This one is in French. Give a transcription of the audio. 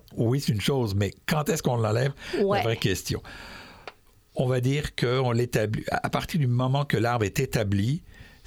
Oui, c'est une chose, mais quand est-ce qu'on l'enlève? Ouais. La vraie question. On va dire qu'on l'établit à partir du moment que l'arbre est établi,